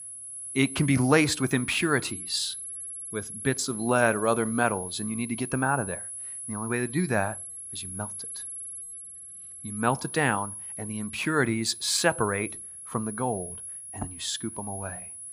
it can be laced with impurities, with bits of lead or other metals, and you need to get them out of there. And the only way to do that is you melt it. You melt it down, and the impurities separate from the gold. And then you scoop them away.